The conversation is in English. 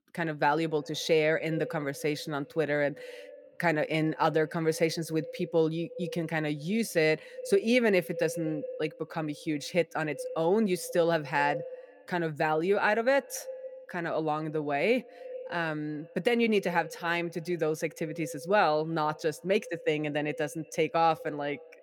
kind of valuable to share in the conversation on twitter and kind of in other conversations with people you you can kind of use it so even if it doesn't like become a huge hit on its own you still have had kind of value out of it kind of along the way um but then you need to have time to do those activities as well not just make the thing and then it doesn't take off and like